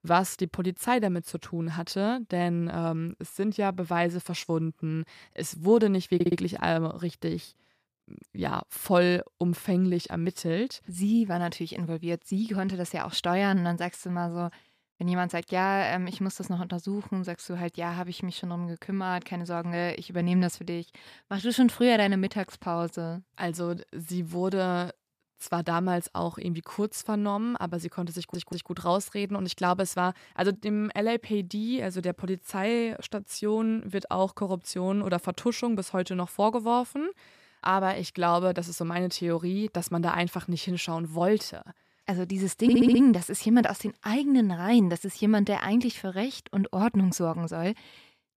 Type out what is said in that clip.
Was die Polizei damit zu tun hatte? Denn ähm, es sind ja Beweise verschwunden. Es wurde nicht wirklich äh, richtig. Ja, voll umfänglich ermittelt. Sie war natürlich involviert. Sie konnte das ja auch steuern. Und dann sagst du mal so, wenn jemand sagt, ja, ähm, ich muss das noch untersuchen, sagst du halt, ja, habe ich mich schon darum gekümmert, keine Sorge, ich übernehme das für dich. Machst du schon früher deine Mittagspause? Also, sie wurde zwar damals auch irgendwie kurz vernommen, aber sie konnte sich gut rausreden. Und ich glaube, es war also dem LAPD, also der Polizeistation, wird auch Korruption oder Vertuschung bis heute noch vorgeworfen. Aber ich glaube, das ist so meine Theorie, dass man da einfach nicht hinschauen wollte. Also dieses Ding, das ist jemand aus den eigenen Reihen, das ist jemand, der eigentlich für Recht und Ordnung sorgen soll.